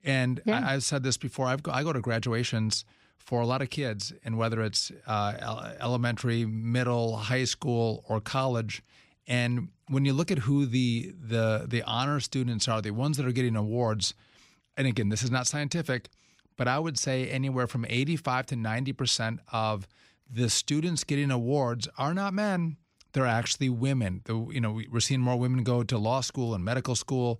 and yeah. I, i've said this before I've go, i go to graduations for a lot of kids and whether it's uh, elementary middle high school or college and when you look at who the, the the honor students are the ones that are getting awards and again this is not scientific but I would say anywhere from eighty-five to ninety percent of the students getting awards are not men; they're actually women. The, you know, we're seeing more women go to law school and medical school,